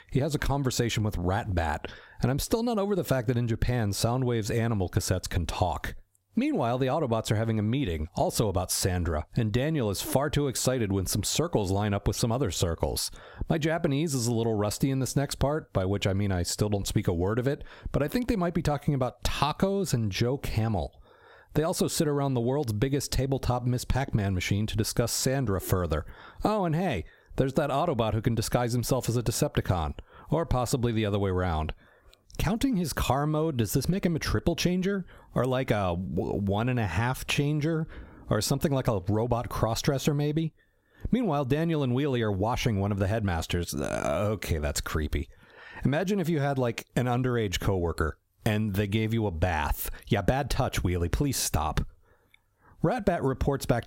He has a conversation with Ratbat, and I'm still not over the fact that in Japan, Soundwave's animal cassettes can talk. Meanwhile, the Autobots are having a meeting, also about Sandra, and Daniel is far too excited when some circles line up with some other circles. My Japanese is a little rusty in this next part, by which I mean I still don't speak a word of it, but I think they might be talking about tacos and Joe Camel. They also sit around the world's biggest tabletop Miss Pac Man machine to discuss Sandra further. Oh, and hey, there's that Autobot who can disguise himself as a Decepticon. Or possibly the other way around. Counting his car mode, does this make him a triple changer? Or like a one and a half changer? Or something like a robot crossdresser, maybe? Meanwhile, Daniel and Wheelie are washing one of the headmasters. Uh, okay, that's creepy. Imagine if you had, like, an underage coworker, and they gave you a bath. Yeah, bad touch, Wheelie. Please stop. Ratbat reports back